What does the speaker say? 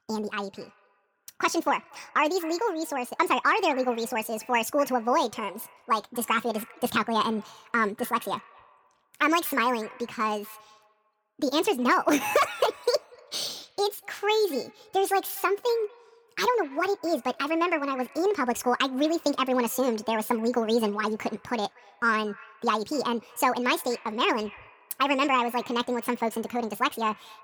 and the IEP. Question four Are these legal resources? I'm sorry, are there legal resources for school to avoid terms like dysgraphia, dys, dyscalculia, and um, dyslexia? I'm like smiling because the answer is no. I mean, it's crazy. There's like something. I don't know what it is, but I remember when I was in public school, I really think everyone assumed there was some legal reason why you couldn't put it on the IEP. And so in my state of Maryland, I remember I was like connecting with some folks in decoding dyslexia,